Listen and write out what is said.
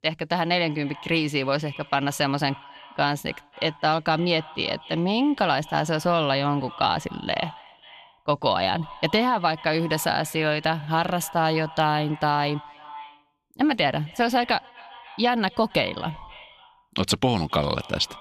ehkä tähän 40-kriisiin voisi ehkä panna semmoisen kanssa, että alkaa miettiä, että minkälaista se olisi olla jonkun kanssa koko ajan. Ja tehdä vaikka yhdessä asioita, harrastaa jotain tai... En mä tiedä. Se olisi aika jännä kokeilla. Oletko sä puhunut Kalle tästä?